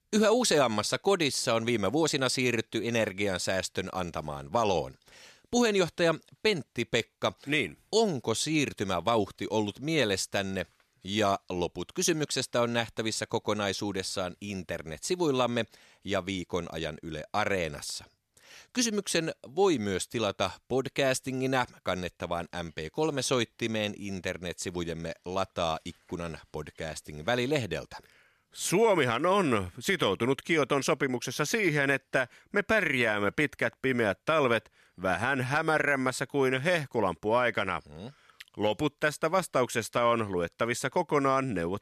Yhä useammassa kodissa on viime vuosina siirrytty energiansäästön antamaan valoon. Puheenjohtaja Pentti Pekka, niin. Onko vauhti ollut mielestänne? Ja loput kysymyksestä on nähtävissä kokonaisuudessaan internetsivuillamme ja viikon ajan Yle-Areenassa. Kysymyksen voi myös tilata podcastinginä kannettavaan MP3-soittimeen internetsivujemme Lataa ikkunan podcasting-välilehdeltä. Suomihan on sitoutunut Kioton sopimuksessa siihen, että me pärjäämme pitkät pimeät talvet vähän hämärämmässä kuin hehkulampu aikana. Loput tästä vastauksesta on luettavissa kokonaan